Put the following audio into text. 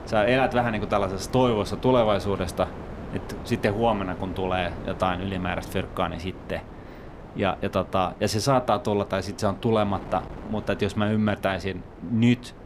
sä elät vähän niin tällaisessa toivossa tulevaisuudesta, että sitten huomenna kun tulee jotain ylimääräistä fyrkkaa, niin sitten. Ja, ja, tota, ja se saattaa tulla tai sitten se on tulematta, mutta että jos mä ymmärtäisin nyt